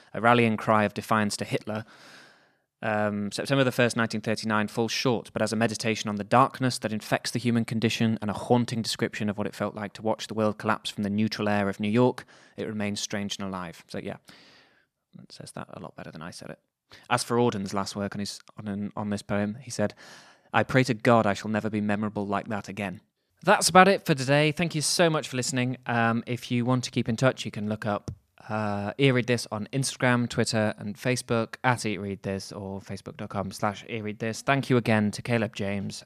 a rallying cry of defiance to Hitler. Um, September the 1st, 1939 falls short, but as a meditation on the darkness that infects the human condition and a haunting description of what it felt like to watch the world collapse from the neutral air of New York, it remains strange and alive. So, yeah, it says that a lot better than I said it. As for Auden's last work on, his, on, an, on this poem, he said, I pray to God I shall never be memorable like that again. That's about it for today. Thank you so much for listening. Um, if you want to keep in touch, you can look up. Uh, this on Instagram, Twitter, and Facebook at eReadThis or facebook.com slash this. Thank you again to Caleb James